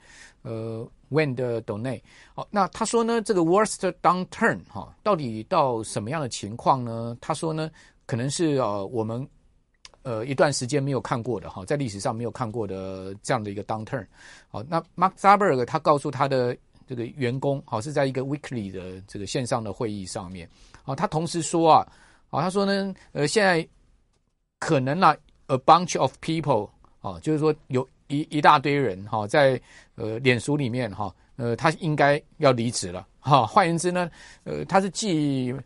呃。When the d o n a t e 好，那他说呢，这个 worst downturn 哈，到底到什么样的情况呢？他说呢，可能是呃、啊、我们呃一段时间没有看过的哈，在历史上没有看过的这样的一个 down turn。好，那 Mark Zuckerberg 他告诉他的这个员工，好是在一个 weekly 的这个线上的会议上面，啊，他同时说啊，啊他说呢，呃现在可能啦、啊、，a bunch of people 啊，就是说有。一一大堆人哈，在呃脸书里面哈，呃他应该要离职了哈。换言之呢，呃他是继